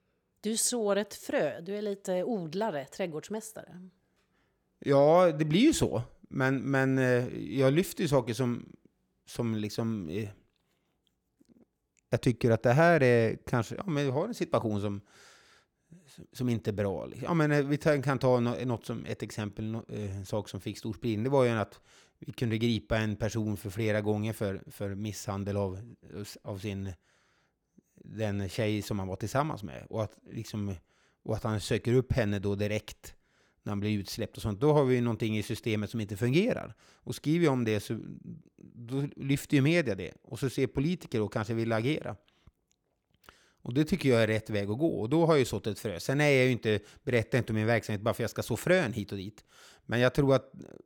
Du sår ett frö. Du är lite odlare, trädgårdsmästare. Ja, det blir ju så. Men, men jag lyfter ju saker som... Som liksom, jag tycker att det här är kanske, ja men vi har en situation som, som inte är bra. Ja men vi kan ta något som, ett exempel, en sak som fick stor spridning. Det var ju att vi kunde gripa en person för flera gånger för, för misshandel av, av sin, den tjej som han var tillsammans med. Och att, liksom, och att han söker upp henne då direkt. När han blir utsläppt och sånt. Då har vi någonting i systemet som inte fungerar. Och skriver jag om det så då lyfter ju media det. Och så ser politiker då kanske vill agera. Och det tycker jag är rätt väg att gå. Och då har jag ju sått ett frö. Sen är jag ju inte, inte om min verksamhet bara för att jag ska så frön hit och dit. Men jag tror att